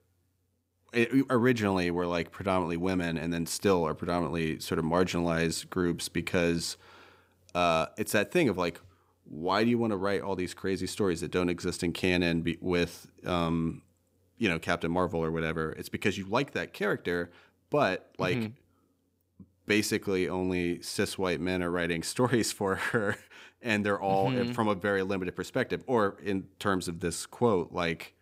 it, originally were like predominantly women and then still are predominantly sort of marginalized groups because uh, it's that thing of like, why do you want to write all these crazy stories that don't exist in canon be, with, um, you know, Captain Marvel or whatever? It's because you like that character but like mm-hmm. basically only cis white men are writing stories for her and they're all mm-hmm. from a very limited perspective or in terms of this quote like